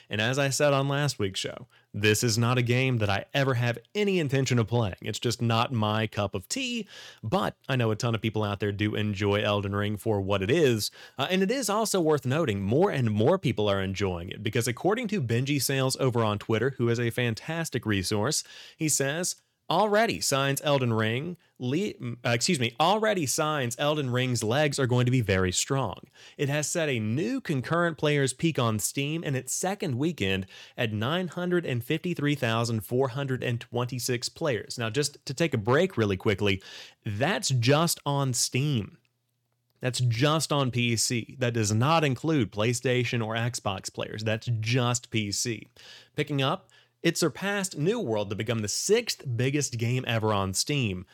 And as I said on last week's show, this is not a game that I ever have any intention of playing. It's just not my cup of tea. But I know a ton of people out there do enjoy Elden Ring for what it is. Uh, and it is also worth noting more and more people are enjoying it because, according to Benji Sales over on Twitter, who is a fantastic resource, he says, already signs elden ring le- uh, excuse me already signs elden ring's legs are going to be very strong it has set a new concurrent players peak on steam in its second weekend at 953426 players now just to take a break really quickly that's just on steam that's just on pc that does not include playstation or xbox players that's just pc picking up it surpassed New World to become the sixth biggest game ever on Steam.